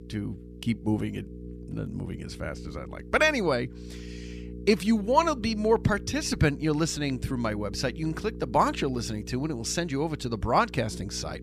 to keep moving it moving as fast as I'd like, but anyway, if you want to be more participant, you're listening through my website. You can click the box you're listening to, and it will send you over to the broadcasting